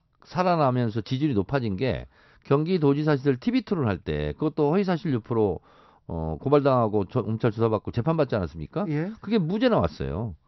살아나면서 지지율이 높아진 게 경기 도지사실 TV 투를 할때 그것도 허위사실 유포로 고발당하고 검찰 조사받고 재판받지 않았습니까? 예. 그게 무죄나왔어요.